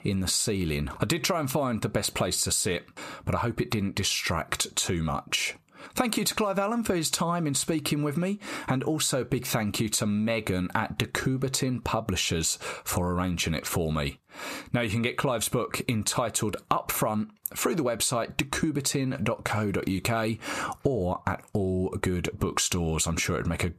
in the ceiling. I did try and find the best place to sit, but I hope it didn't distract too much. Thank you to Clive Allen for his time in speaking with me, and also a big thank you to Megan at DeCoubertin Publishers for arranging it for me. Now you can get Clive's book entitled Upfront. Through the website decoubertin.co.uk or at all good bookstores. I'm sure it'd make a